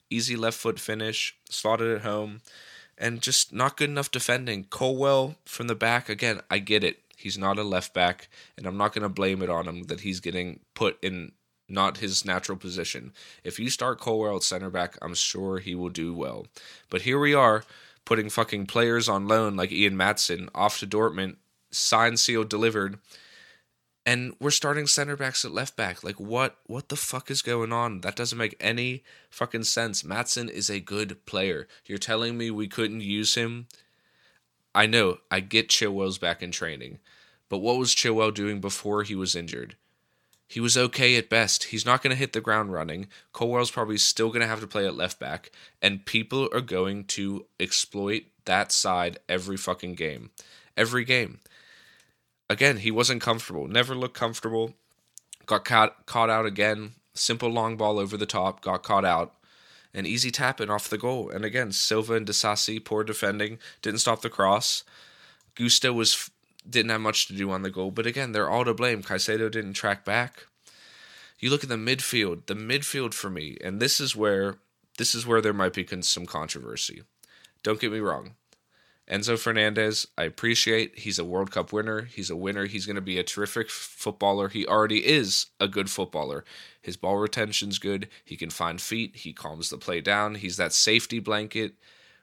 Easy left foot finish, slotted at home, and just not good enough defending. Colwell from the back, again, I get it. He's not a left back, and I'm not going to blame it on him that he's getting put in not his natural position. If you start Colwell at center back, I'm sure he will do well. But here we are, putting fucking players on loan like Ian Matson off to Dortmund, signed seal delivered. And we're starting center backs at left back. Like what what the fuck is going on? That doesn't make any fucking sense. Matson is a good player. You're telling me we couldn't use him? I know, I get Chillwell's back in training. But what was Chillwell doing before he was injured? He was okay at best. He's not gonna hit the ground running. Cowell's probably still gonna have to play at left back, and people are going to exploit that side every fucking game. Every game. Again, he wasn't comfortable. Never looked comfortable. Got ca- caught out again. Simple long ball over the top. Got caught out. An easy tap and off the goal. And again, Silva and De Sassi, poor defending, didn't stop the cross. Gusto was didn't have much to do on the goal. But again, they're all to blame. Caicedo didn't track back. You look at the midfield. The midfield for me, and this is where this is where there might be some controversy. Don't get me wrong. Enzo Fernandez, I appreciate he's a World Cup winner. He's a winner. He's going to be a terrific footballer. He already is a good footballer. His ball retention's good. He can find feet. He calms the play down. He's that safety blanket